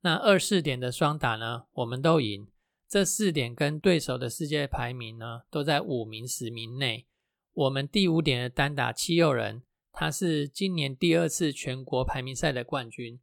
那二四点的双打呢，我们都赢。这四点跟对手的世界排名呢，都在五名十名内。我们第五点的单打，七六人，他是今年第二次全国排名赛的冠军